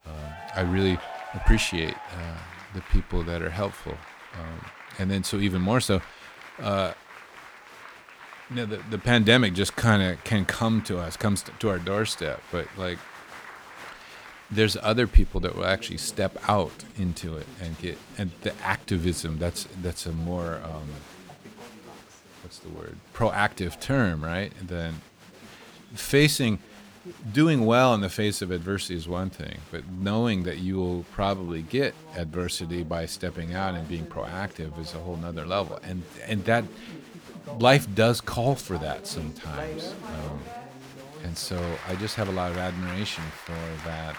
I really appreciate uh, the people that are helpful um, and then so even more so uh, you now the the pandemic just kind of can come to us comes to, to our doorstep but like there's other people that will actually step out into it and get and the activism that's that's a more um, what's the word proactive term right and then facing doing well in the face of adversity is one thing but knowing that you will probably get adversity by stepping out and being proactive is a whole nother level and and that life does call for that sometimes. Um, and so I just have a lot of admiration for that.